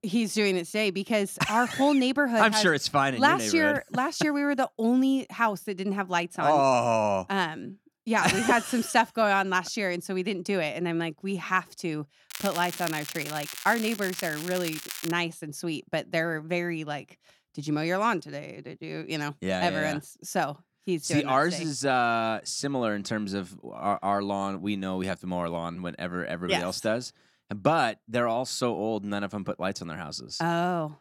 He's doing it today because our whole neighborhood. I'm has, sure it's fine. In last your neighborhood. year, last year we were the only house that didn't have lights on. Oh. um yeah, we had some stuff going on last year, and so we didn't do it. And I'm like, we have to put lights on our tree. Like, our neighbors are really nice and sweet, but they're very like, did you mow your lawn today? Did you, you know? Yeah. yeah, yeah. So he's doing See, it. See, ours today. is uh, similar in terms of our, our lawn. We know we have to mow our lawn whenever everybody yes. else does, but they're all so old, none of them put lights on their houses. Oh.